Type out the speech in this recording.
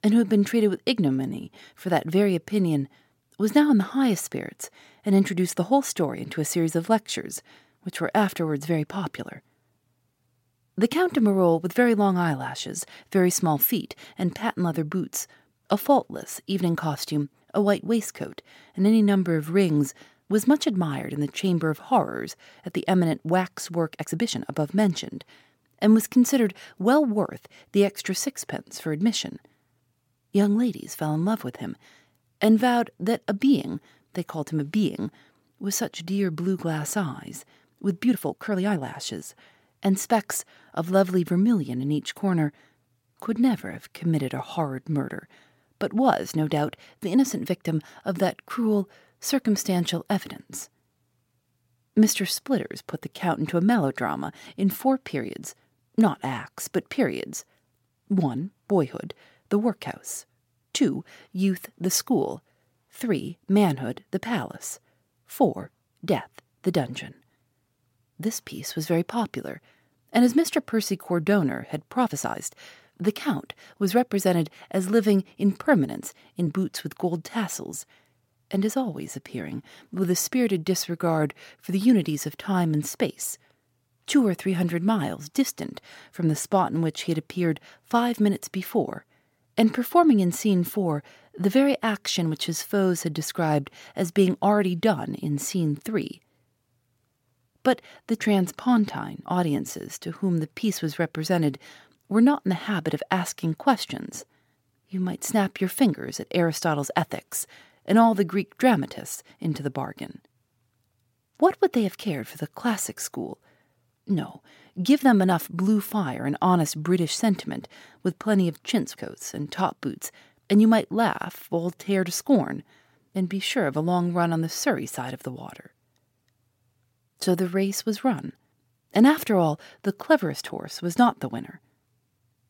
and who had been treated with ignominy for that very opinion, was now in the highest spirits and introduced the whole story into a series of lectures which were afterwards very popular. The Count de Mirol, with very long eyelashes, very small feet, and patent leather boots, a faultless evening costume, a white waistcoat, and any number of rings, was much admired in the Chamber of Horrors at the eminent waxwork exhibition above mentioned, and was considered well worth the extra sixpence for admission. Young ladies fell in love with him, and vowed that a being they called him a being with such dear blue glass eyes, with beautiful curly eyelashes. And specks of lovely vermilion in each corner could never have committed a horrid murder, but was, no doubt, the innocent victim of that cruel circumstantial evidence. Mr. Splitters put the Count into a melodrama in four periods, not acts, but periods. One, boyhood, the workhouse. Two, youth, the school. Three, manhood, the palace. Four, death, the dungeon. This piece was very popular. And as mr Percy Cordoner had prophesied, the Count was represented as living in permanence in boots with gold tassels, and as always appearing, with a spirited disregard for the unities of time and space, two or three hundred miles distant from the spot in which he had appeared five minutes before, and performing in Scene Four the very action which his foes had described as being already done in Scene Three. But the Transpontine audiences to whom the piece was represented were not in the habit of asking questions; you might snap your fingers at Aristotle's Ethics and all the Greek dramatists into the bargain. What would they have cared for the classic school? No, give them enough blue fire and honest British sentiment, with plenty of chintz coats and top boots, and you might laugh Voltaire to scorn, and be sure of a long run on the Surrey side of the water. So the race was run. And after all, the cleverest horse was not the winner.